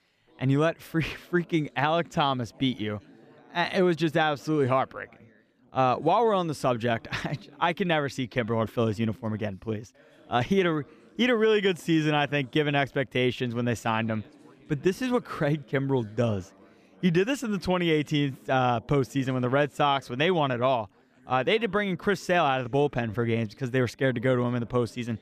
and you let free, freaking Alec Thomas beat you. It was just absolutely heartbreaking. Uh, while we're on the subject, I, I can never see Kimbrell in Philly's uniform again, please. Uh, he, had a, he had a really good season, I think, given expectations when they signed him. But this is what Craig Kimberl does. He did this in the 2018 uh, postseason when the Red Sox, when they won it all, uh, they did bringing Chris Sale out of the bullpen for games because they were scared to go to him in the postseason.